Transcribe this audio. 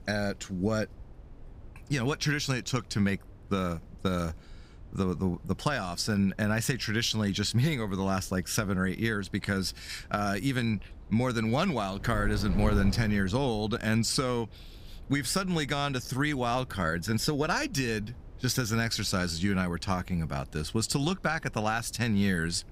at what you know, what traditionally it took to make the the the, the, the playoffs and and I say traditionally just meeting over the last like seven or eight years because uh, even more than one wild card isn't more than 10 years old and so we've suddenly gone to three wild cards and so what I did just as an exercise as you and I were talking about this was to look back at the last 10 years